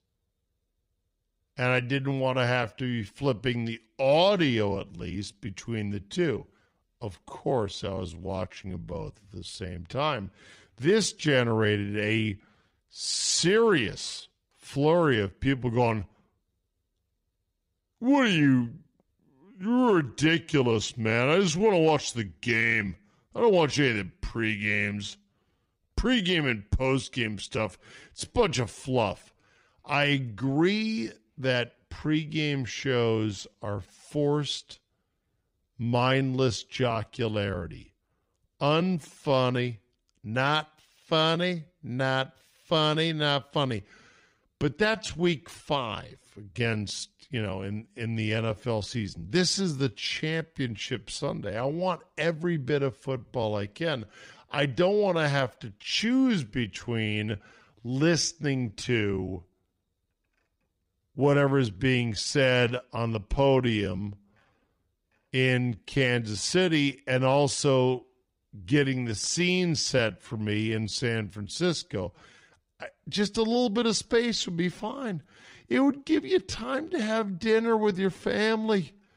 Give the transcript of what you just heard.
And I didn't want to have to be flipping the audio, at least, between the two. Of course, I was watching them both at the same time. This generated a serious flurry of people going, What are you? You're ridiculous, man. I just want to watch the game. I don't watch any of the pregames. Pregame and post game stuff, it's a bunch of fluff. I agree that pregame shows are forced, mindless jocularity. Unfunny, not funny, not funny, not funny. But that's week five against, you know, in, in the NFL season. This is the championship Sunday. I want every bit of football I can. I don't want to have to choose between listening to whatever is being said on the podium in Kansas City and also getting the scene set for me in San Francisco. Just a little bit of space would be fine. It would give you time to have dinner with your family.